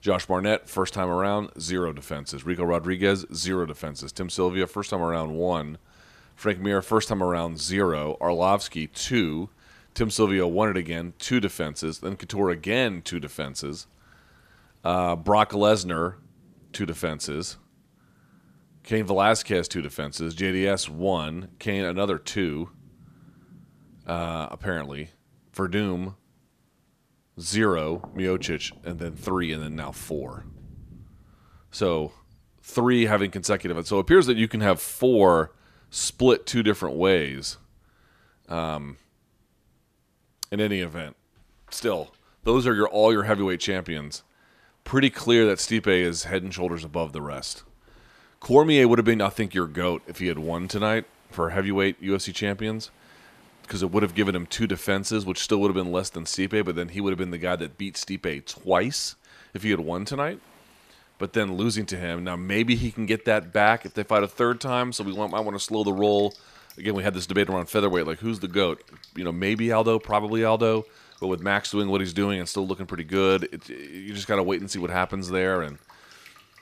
Josh Barnett, first time around, zero defenses. Rico Rodriguez, zero defenses. Tim Silvia, first time around, one. Frank Mir, first time around, zero. Arlovsky, two. Tim Silvia won it again, two defenses. Then Couture again, two defenses. Uh, Brock Lesnar, two defenses. Kane Velasquez, two defenses. JDS, one. Kane, another two. Uh, apparently, for Doom, zero, Miocic, and then three, and then now four. So, three having consecutive. So, it appears that you can have four split two different ways um, in any event. Still, those are your all your heavyweight champions. Pretty clear that Stipe is head and shoulders above the rest. Cormier would have been, I think, your GOAT if he had won tonight for heavyweight UFC champions. Because it would have given him two defenses, which still would have been less than Stipe, but then he would have been the guy that beat Stipe twice if he had won tonight, but then losing to him. Now, maybe he can get that back if they fight a third time, so we might want to slow the roll. Again, we had this debate around Featherweight. Like, who's the GOAT? You know, maybe Aldo, probably Aldo, but with Max doing what he's doing and still looking pretty good, you just got to wait and see what happens there. And